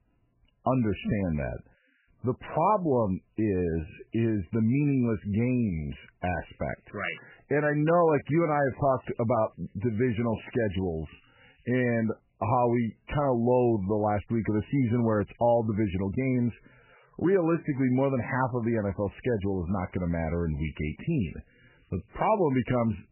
understand that. the problem is is the meaningless games aspect, right? And I know, like you and I have talked about divisional schedules and. How we kind of loathe the last week of the season, where it's all divisional games. Realistically, more than half of the NFL schedule is not going to matter in Week 18. The problem becomes